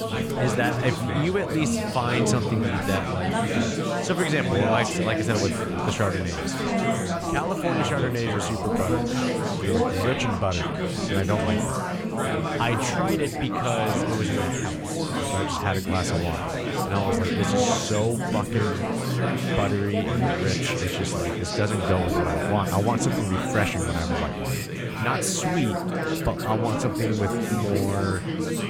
is that if you at least find something that like you can. So for example, like like I said with the Chardonnays, California Chardonnays are super buttery. They're like rich and buttery, and I don't like mm. that. I tried it because it was in the house, so I just had a glass of wine, and I was like, this is so fucking. Buttery and rich. It's just like this doesn't go with what I want. I want something refreshing when I have a white wine. Not sweet, but I want something with more